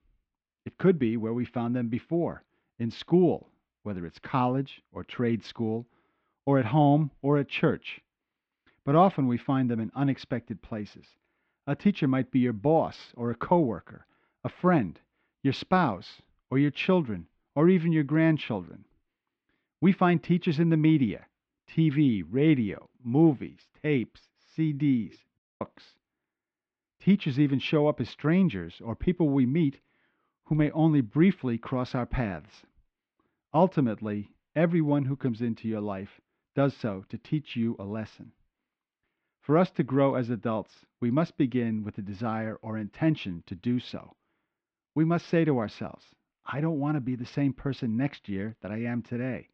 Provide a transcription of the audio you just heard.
It could be where we found them before, in school, whether it's college or trade school, or at home, or at church. But often we find them in unexpected places. A teacher might be your boss or a coworker, a friend, your spouse, or your children, or even your grandchildren. We find teachers in the media. TV, radio, movies, tapes, CDs, books. Teachers even show up as strangers or people we meet who may only briefly cross our paths. Ultimately, everyone who comes into your life does so to teach you a lesson. For us to grow as adults, we must begin with the desire or intention to do so. We must say to ourselves, I don't want to be the same person next year that I am today.